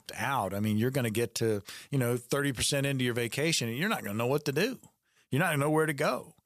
out, I mean, you're going to get to you know 30% into your vacation and you're not going to know what to do. You're not going to know where to go.